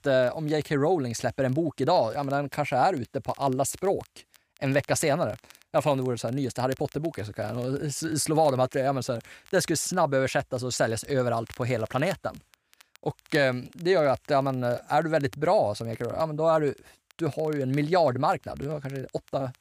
eh, om J.K. Rowling släpper en bok idag, ja, men den kanske är ute på alla språk en vecka senare. I alla fall om det vore här nyaste Harry Potter-boken så kan jag slå vad om att ja, det skulle snabböversättas och säljas överallt på hela planeten. Och eh, det gör ju att ja, men, är du väldigt bra som J.K. Rowling, ja, men då är du, du har du en miljardmarknad. Du har kanske 8